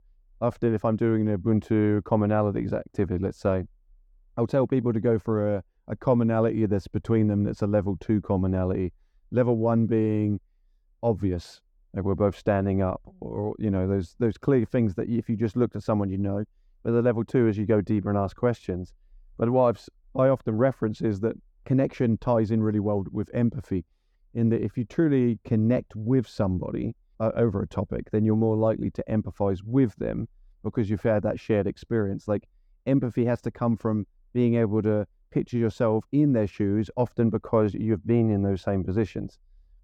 Often, if I'm doing an Ubuntu commonalities activity, let's say, I'll tell people to go for a, a commonality that's between them. That's a level two commonality. Level one being obvious, like we're both standing up, or you know, those those clear things that if you just looked at someone, you know. But the level two, is you go deeper and ask questions. But what I've, I often reference is that connection ties in really well with empathy, in that if you truly connect with somebody. Uh, over a topic then you're more likely to empathize with them because you've had that shared experience like empathy has to come from being able to picture yourself in their shoes often because you've been in those same positions